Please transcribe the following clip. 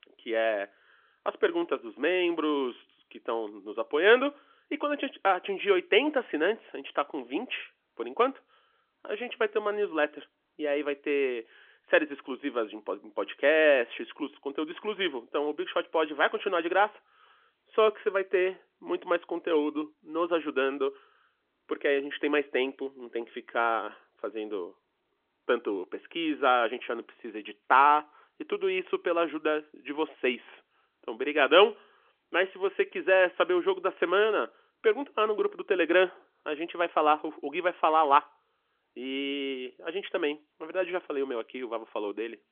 que é as perguntas dos membros que estão nos apoiando. E quando a gente atingir 80 assinantes, a gente está com 20, por enquanto, a gente vai ter uma newsletter. E aí vai ter séries exclusivas em podcast, conteúdo exclusivo. Então o Big Shot Pod vai continuar de graça. Só que você vai ter muito mais conteúdo nos ajudando, porque aí a gente tem mais tempo, não tem que ficar. Fazendo tanto pesquisa, a gente já não precisa editar e tudo isso pela ajuda de vocês. Então, brigadão. Mas se você quiser saber o jogo da semana, pergunta lá no grupo do Telegram. A gente vai falar, o Gui vai falar lá e a gente também. Na verdade, eu já falei o meu aqui. O Vavo falou dele.